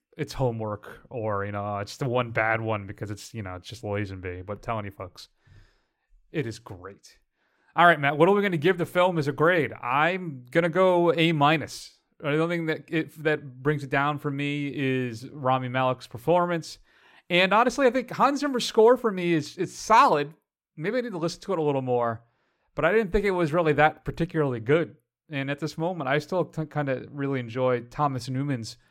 it's homework or, you know, it's the one bad one because it's, you know, it's just and B. But tell any folks, it is great. All right, Matt, what are we going to give the film as a grade? I'm going to go A minus. The only thing that it, that brings it down for me is Rami Malek's performance. And honestly, I think Hans Zimmer's score for me is it's solid. Maybe I need to listen to it a little more, but I didn't think it was really that particularly good. And at this moment, I still t- kind of really enjoy Thomas Newman's